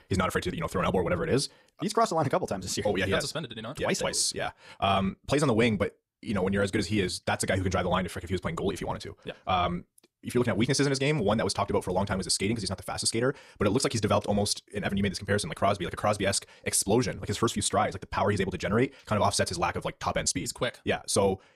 He's not afraid to you know throw an elbow or whatever it is. Uh, he's crossed the line a couple times this year. Oh yeah, he, he got has. suspended. Did he not? Twice. Yeah, twice. I yeah. Um, plays on the wing, but you know when you're as good as he is, that's a guy who can drive the line. If like, if he was playing goalie, if he wanted to. Yeah. Um. If you're looking at weaknesses in his game, one that was talked about for a long time was his skating because he's not the fastest skater. But it looks like he's developed almost. And Evan, you made this comparison, like Crosby, like a Crosby-esque explosion, like his first few strides, like the power he's able to generate, kind of offsets his lack of like top end speed. He's quick. Yeah. So